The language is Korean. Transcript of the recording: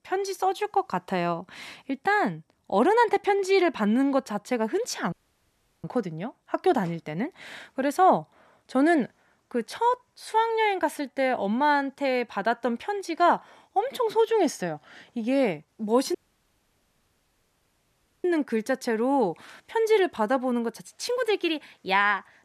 편지 써줄 것 같아요. 일단 어른한테 편지를 받는 것 자체가 흔치 않거든요. 학교 다닐 때는. 그래서 저는 그첫 수학여행 갔을 때 엄마한테 받았던 편지가 엄청 소중했어요. 이게 멋있는 글자체로 편지를 받아 보는 것 자체 친구들끼리 야,